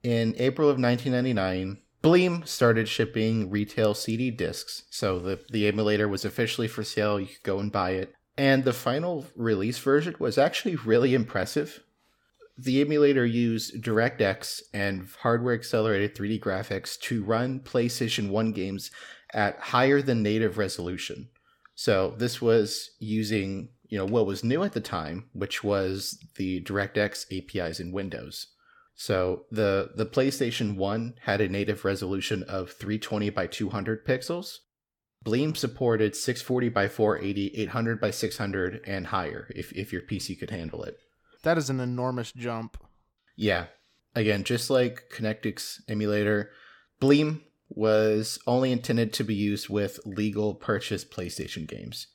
In April of 1999, Bleem started shipping retail CD discs. So the, the emulator was officially for sale. You could go and buy it. And the final release version was actually really impressive. The emulator used DirectX and hardware accelerated 3D graphics to run PlayStation 1 games at higher than native resolution. So this was using. You know what was new at the time, which was the DirectX APIs in Windows. So the the PlayStation One had a native resolution of three hundred and twenty by two hundred pixels. Bleem supported six hundred and forty by 480, 800 by six hundred, and higher if, if your PC could handle it. That is an enormous jump. Yeah, again, just like Connectix emulator, Bleem was only intended to be used with legal purchase PlayStation games.